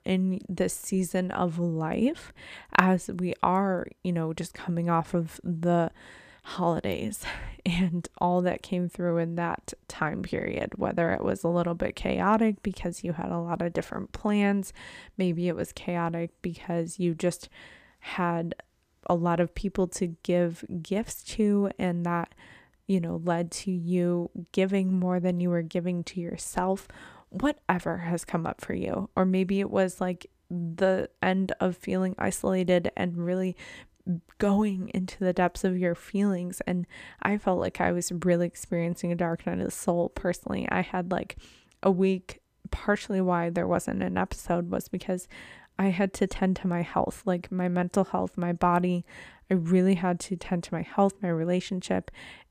in this season of life, as we are, you know, just coming off of the holidays and all that came through in that time period, whether it was a little bit chaotic because you had a lot of different plans, maybe it was chaotic because you just had a lot of people to give gifts to, and that you know led to you giving more than you were giving to yourself whatever has come up for you or maybe it was like the end of feeling isolated and really going into the depths of your feelings and i felt like i was really experiencing a dark night of the soul personally i had like a week partially why there wasn't an episode was because i had to tend to my health like my mental health my body I really had to tend to my health, my relationship,